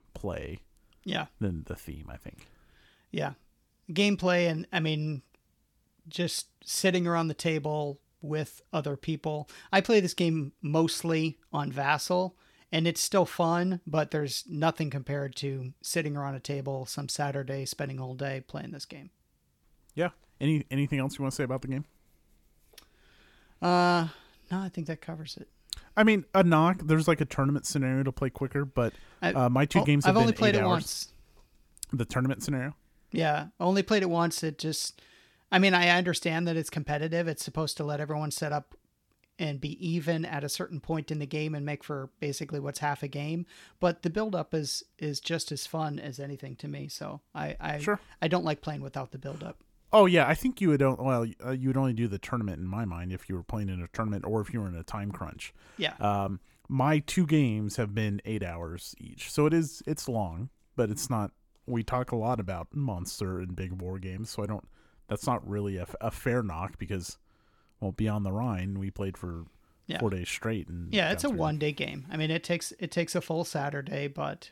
play yeah. than the theme. I think. Yeah gameplay and i mean just sitting around the table with other people i play this game mostly on vassal and it's still fun but there's nothing compared to sitting around a table some saturday spending all day playing this game yeah Any anything else you want to say about the game uh no i think that covers it i mean a knock there's like a tournament scenario to play quicker but uh, my two I've, games have i've been only played eight it hours. once the tournament scenario yeah only played it once it just i mean i understand that it's competitive it's supposed to let everyone set up and be even at a certain point in the game and make for basically what's half a game but the build up is is just as fun as anything to me so i I, sure. I don't like playing without the build up oh yeah i think you would well you would only do the tournament in my mind if you were playing in a tournament or if you were in a time crunch yeah um my two games have been eight hours each so it is it's long but it's not we talk a lot about monster and big war games so i don't that's not really a, a fair knock because well beyond the rhine we played for yeah. four days straight and yeah it's a go. one day game i mean it takes it takes a full saturday but